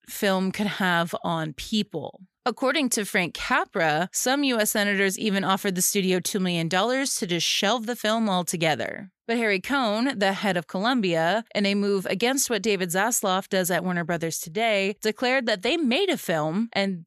film could have. Have on people. According to Frank Capra, some U.S. senators even offered the studio $2 million to just shelve the film altogether. But Harry Cohn, the head of Columbia, in a move against what David Zasloff does at Warner Brothers Today, declared that they made a film, and